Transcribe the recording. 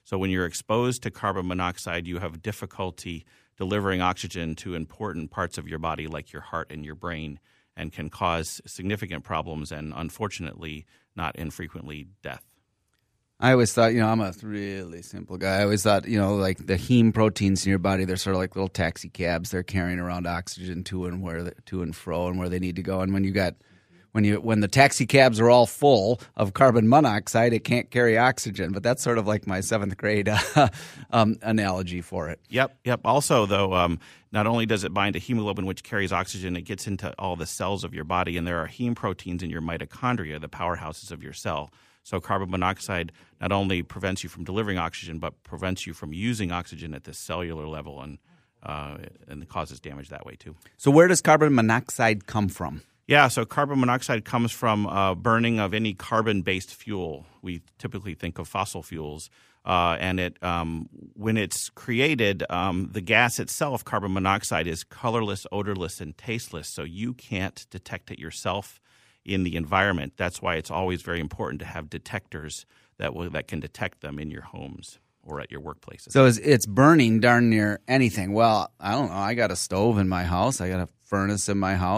So, when you're exposed to carbon monoxide, you have difficulty delivering oxygen to important parts of your body, like your heart and your brain. And can cause significant problems, and unfortunately, not infrequently, death. I always thought, you know, I'm a really simple guy. I always thought, you know, like the heme proteins in your body—they're sort of like little taxi cabs. They're carrying around oxygen to and where the, to and fro, and where they need to go. And when you got when you when the taxi cabs are all full of carbon monoxide, it can't carry oxygen. But that's sort of like my seventh grade uh, um, analogy for it. Yep, yep. Also, though. Um, not only does it bind to hemoglobin, which carries oxygen, it gets into all the cells of your body, and there are heme proteins in your mitochondria, the powerhouses of your cell. So, carbon monoxide not only prevents you from delivering oxygen, but prevents you from using oxygen at the cellular level, and uh, and it causes damage that way too. So, where does carbon monoxide come from? Yeah, so carbon monoxide comes from uh, burning of any carbon-based fuel. We typically think of fossil fuels. Uh, and it um, when it 's created, um, the gas itself, carbon monoxide, is colorless, odorless, and tasteless, so you can 't detect it yourself in the environment that 's why it 's always very important to have detectors that will, that can detect them in your homes or at your workplaces so it 's burning darn near anything well i don 't know I got a stove in my house, i got a furnace in my